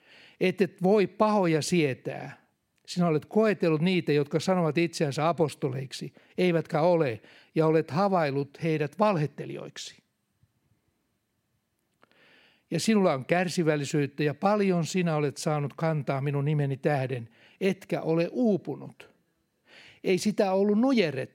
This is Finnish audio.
et et voi pahoja sietää. Sinä olet koetellut niitä, jotka sanovat itseänsä apostoleiksi, eivätkä ole, ja olet havainnut heidät valhettelijoiksi. Ja sinulla on kärsivällisyyttä, ja paljon sinä olet saanut kantaa minun nimeni tähden, etkä ole uupunut. Ei sitä ollut